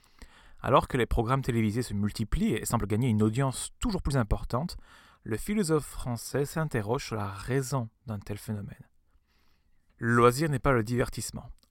Alors que les programmes télévisés se multiplient et semblent gagner une audience toujours plus importante, le philosophe français s'interroge sur la raison d'un tel phénomène. Le loisir n'est pas le divertissement. »